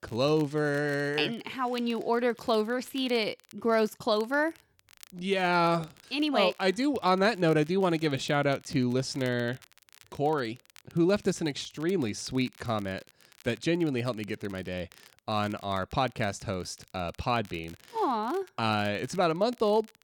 clover and how when you order clover seed, it grows clover. Yeah. Anyway, oh, I do, on that note, I do want to give a shout out to listener Corey, who left us an extremely sweet comment that genuinely helped me get through my day on our podcast host, uh, Podbean. Aww. Uh, it's about a month old.